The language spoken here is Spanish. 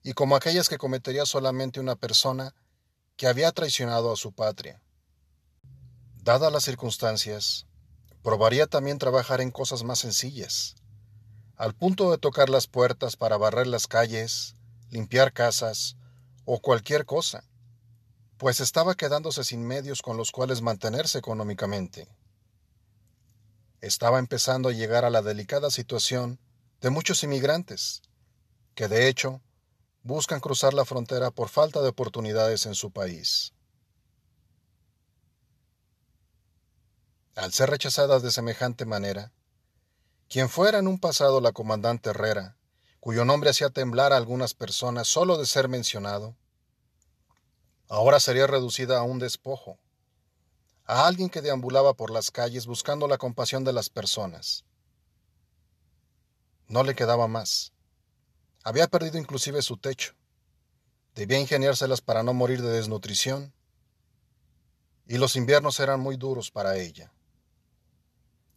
y como aquellas que cometería solamente una persona que había traicionado a su patria. Dadas las circunstancias, probaría también trabajar en cosas más sencillas al punto de tocar las puertas para barrer las calles, limpiar casas o cualquier cosa, pues estaba quedándose sin medios con los cuales mantenerse económicamente. Estaba empezando a llegar a la delicada situación de muchos inmigrantes, que de hecho buscan cruzar la frontera por falta de oportunidades en su país. Al ser rechazadas de semejante manera, quien fuera en un pasado la comandante Herrera, cuyo nombre hacía temblar a algunas personas solo de ser mencionado, ahora sería reducida a un despojo, a alguien que deambulaba por las calles buscando la compasión de las personas. No le quedaba más. Había perdido inclusive su techo. Debía ingeniárselas para no morir de desnutrición. Y los inviernos eran muy duros para ella.